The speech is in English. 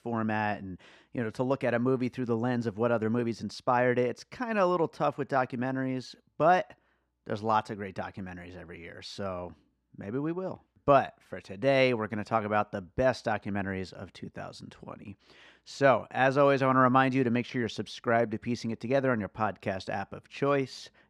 format. And, you know, to look at a movie through the lens of what other movies inspired it, it's kind of a little tough with documentaries, but there's lots of great documentaries every year. So maybe we will. But for today we're going to talk about the best documentaries of 2020. So, as always I want to remind you to make sure you're subscribed to Piecing It Together on your podcast app of choice.